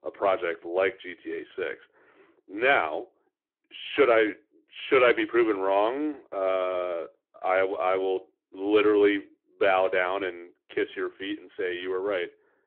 a project like GTA Six. Now, should I should I be proven wrong, uh, I I will literally bow down and kiss your feet and say you were right.